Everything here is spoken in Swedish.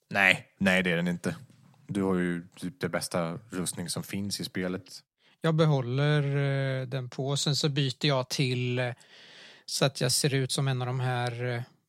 Nej, nej det är den inte. Du har ju typ det bästa rustningen. Jag behåller den på och sen så byter jag till så att jag ser ut som en av de här